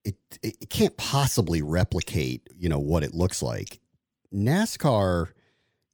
it it can't possibly replicate you know what it looks like NASCAR